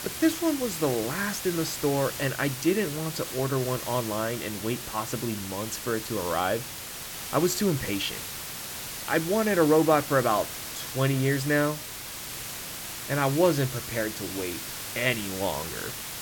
But this one was the last in the store, and I didn't want to order one online and wait possibly months for it to arrive. I was too impatient. I'd wanted a robot for about 20 years now, and I wasn't prepared to wait any longer.